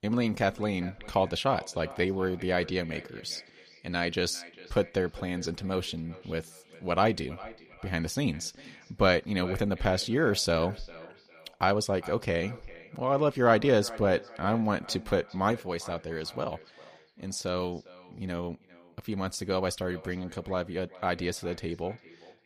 Emily and Kathleen called the shots, like they were the idea makers and I just put their plans into motion with what I do behind the scenes. But, you know, within the past year or so, I was like, okay, well, I love your ideas, but I want to put my voice out there as well. And so you know, a few months ago, I started bringing a couple of ideas to the table.